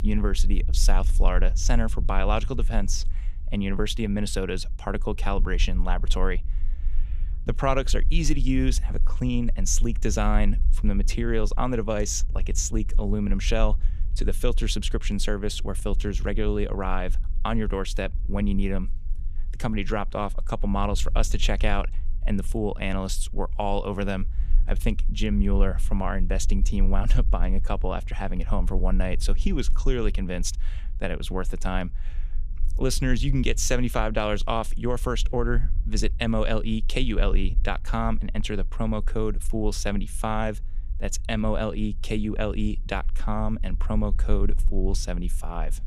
University of South Florida Center for Biological Defense and University of Minnesota's Particle Calibration Laboratory. The products are easy to use, have a clean and sleek design, from the materials on the device, like its sleek aluminum shell, to the filter subscription service, where filters regularly arrive on your doorstep when you need them. The company dropped off a couple models for us to check out and the fool analysts were all over them i think jim mueller from our investing team wound up buying a couple after having it home for one night so he was clearly convinced that it was worth the time listeners you can get $75 off your first order visit m-o-l-e-k-u-l-e and enter the promo code fool 75 that's m-o-l-e-k-u-l-e dot and promo code fool 75